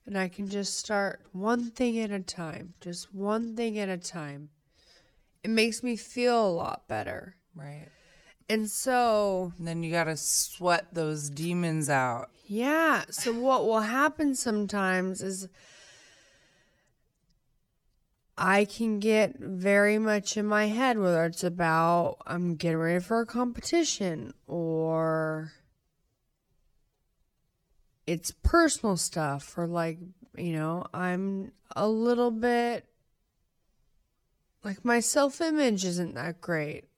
and I can just start one thing at a time, just one thing at a time. It makes me feel a lot better. Right. And so. Then you got to sweat those demons out. Yeah. So, what will happen sometimes is I can get very much in my head, whether it's about I'm getting ready for a competition or it's personal stuff, or like, you know, I'm a little bit like my self image isn't that great,